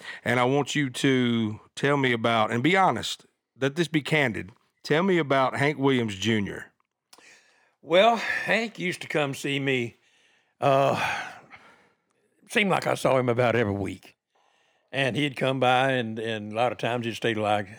and I want you to tell me about and be honest. Let this be candid. Tell me about Hank Williams Jr. Well, Hank used to come see me. Uh, Seemed like I saw him about every week. And he'd come by, and, and a lot of times he'd stay till I,